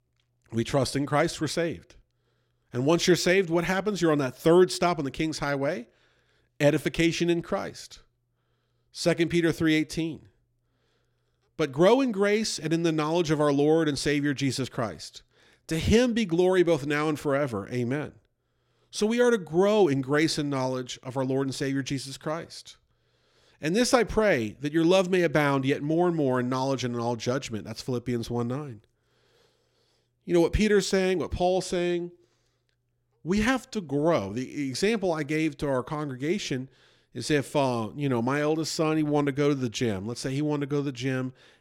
We trust in Christ, we're saved. And once you're saved, what happens? You're on that third stop on the King's Highway? Edification in Christ. Second Peter three eighteen. But grow in grace and in the knowledge of our Lord and Savior Jesus Christ. To him be glory both now and forever. Amen so we are to grow in grace and knowledge of our lord and savior jesus christ. and this i pray that your love may abound yet more and more in knowledge and in all judgment. that's philippians 1.9. you know what peter's saying, what paul's saying? we have to grow. the example i gave to our congregation is if, uh, you know, my oldest son, he wanted to go to the gym. let's say he wanted to go to the gym